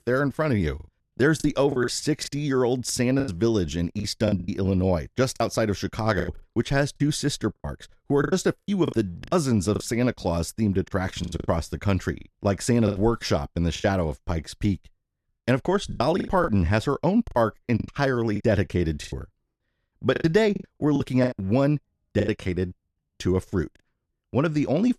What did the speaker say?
there in front of you. There's the over 60 year old Santa's Village in East Dundee, Illinois, just outside of Chicago, which has two sister parks, who are just a few of the dozens of Santa Claus themed attractions across the country, like Santa's Workshop in the shadow of Pikes Peak. And of course, Dolly Parton has her own park entirely dedicated to her. But today, we're looking at one. Dedicated to a fruit. One of the only